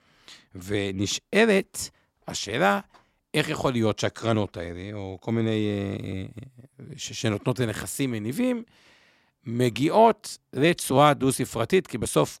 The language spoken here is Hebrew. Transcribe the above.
ונשאלת השאלה, איך יכול להיות שהקרנות האלה, או כל מיני, אה, אה, אה, שנותנות לנכסים מניבים, מגיעות לצורה דו-ספרתית, כי בסוף